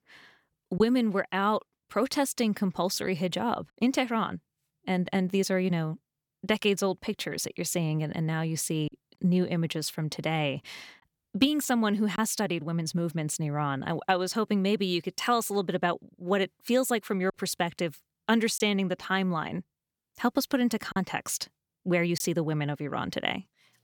women were out protesting compulsory hijab in tehran. and, and these are, you know, decades-old pictures that you're seeing. And, and now you see new images from today. being someone who has studied women's movements in iran, I, I was hoping maybe you could tell us a little bit about what it feels like from your perspective, understanding the timeline, help us put into context where you see the women of iran today.